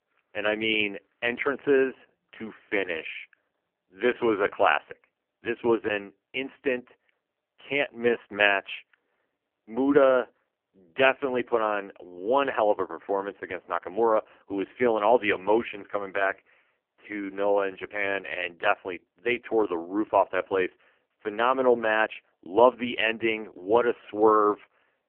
And I mean entrances to finish. This was a classic. This was an instant, can't miss match. Muda definitely put on one hell of a performance against Nakamura, who was feeling all the emotions coming back to Noah in Japan. And definitely, they tore the roof off that place. Phenomenal match. Love the ending. What a swerve.